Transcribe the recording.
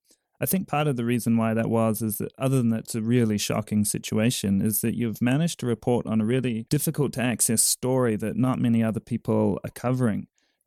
I think part of the reason why that was is that, other than that's a really shocking situation, is that you've managed to report on a really difficult to access story that not many other people are covering.